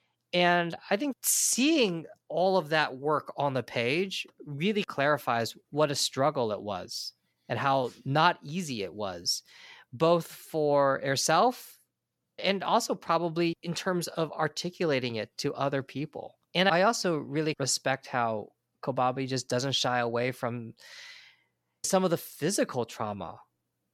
And I think seeing all of that work on the page really clarifies what a struggle it was and how not easy it was, both for herself. And also, probably in terms of articulating it to other people, and I also really respect how Kobabi just doesn't shy away from some of the physical trauma